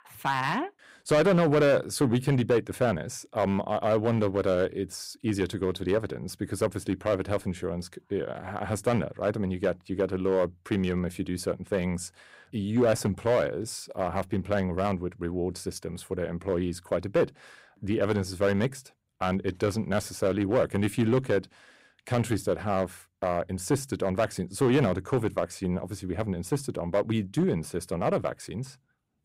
fair so, I don't know whether. So, we can debate the fairness. Um, I, I wonder whether it's easier to go to the evidence because obviously private health insurance could, uh, has done that, right? I mean, you get, you get a lower premium if you do certain things. US employers uh, have been playing around with reward systems for their employees quite a bit. The evidence is very mixed and it doesn't necessarily work. And if you look at countries that have uh, insisted on vaccines, so, you know, the COVID vaccine, obviously, we haven't insisted on, but we do insist on other vaccines.